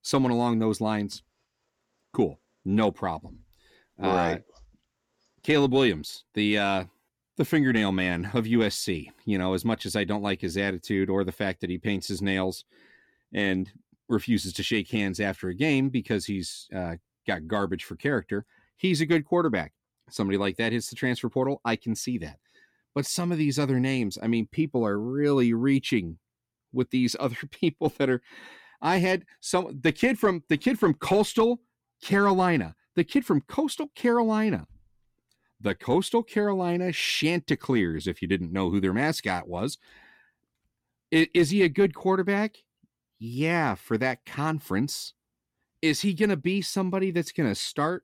Someone along those lines. Cool. No problem. All right. Uh, Caleb Williams, the, uh, the fingernail man of USC. You know, as much as I don't like his attitude or the fact that he paints his nails and refuses to shake hands after a game because he's uh, got garbage for character, he's a good quarterback. Somebody like that hits the transfer portal. I can see that. But some of these other names, I mean, people are really reaching with these other people that are. I had some the kid from the kid from Coastal Carolina. The kid from Coastal Carolina. The Coastal Carolina Chanticleers, if you didn't know who their mascot was. Is, is he a good quarterback? Yeah, for that conference. Is he going to be somebody that's going to start